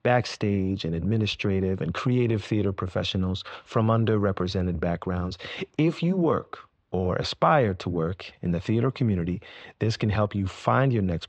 backstage and administrative and creative theater professionals from underrepresented backgrounds. If you work or aspire to work in the theater community, this can help you find your